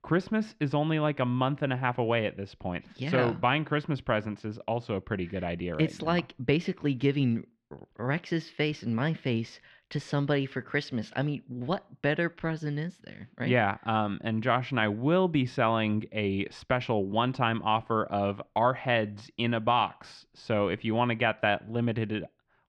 Christmas is only like a month and a half away at this point. Yeah. So buying Christmas presents is also a pretty good idea, right? It's now. like basically giving rex's face and my face to somebody for christmas i mean what better present is there right yeah um, and josh and i will be selling a special one-time offer of our heads in a box so if you want to get that limited